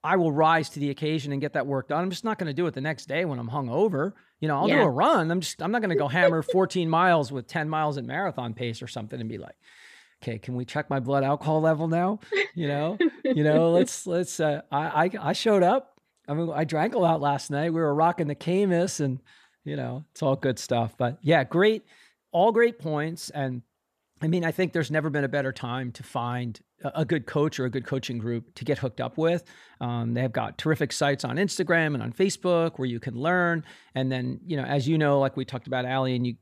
I will rise to the occasion and get that work done. I'm just not going to do it the next day when I'm hung over, You know, I'll yeah. do a run. I'm just I'm not going to go hammer 14 miles with 10 miles at marathon pace or something and be like, okay, can we check my blood alcohol level now? You know, you know, let's let's. Uh, I, I I showed up. I mean, I drank a lot last night. We were rocking the Camus, and you know, it's all good stuff. But yeah, great, all great points. And I mean, I think there's never been a better time to find. A good coach or a good coaching group to get hooked up with. Um, they have got terrific sites on Instagram and on Facebook where you can learn. And then, you know, as you know, like we talked about Allie and you,